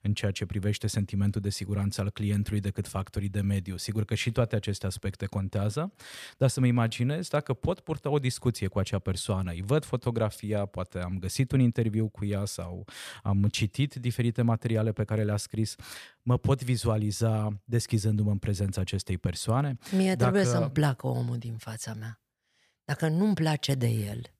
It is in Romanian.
în ceea ce privește sentimentul de siguranță al clientului decât factorii de mediu. Sigur că și toate aceste aspecte contează, dar să mă imaginez dacă pot purta o discuție cu acea persoană, îi văd fotografia, poate am găsit un interviu cu ea sau am citit diferite materiale pe care le-a scris, mă pot vizualiza deschizându-mă în prezența acestei persoane. Mie dacă... trebuie să-mi placă omul din fața mea. Dacă nu-mi place de el,